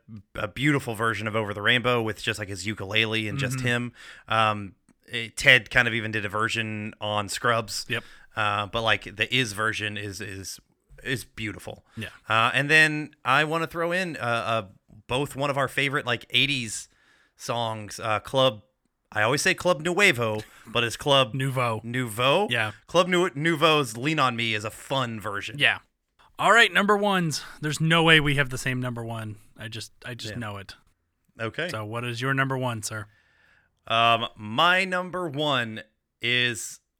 a beautiful version of over the rainbow with just like his ukulele and mm-hmm. just him. Um, it, Ted kind of even did a version on scrubs. Yep. Uh, but like the is version is, is is beautiful. Yeah. Uh and then I want to throw in uh, uh both one of our favorite like 80s songs uh Club I always say Club Nuevo, but it's Club Nuvo. Nuvo? Yeah. Club Nuvo's Lean on Me is a fun version. Yeah. All right, number one's. There's no way we have the same number one. I just I just yeah. know it. Okay. So what is your number one, sir? Um my number one is